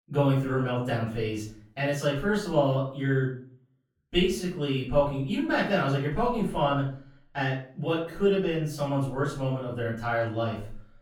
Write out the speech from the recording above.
going through her meltdown phase. And it's like, first of all, you're. Basically poking, even back then, I was like, "You're poking fun at what could have been someone's worst moment of their entire life."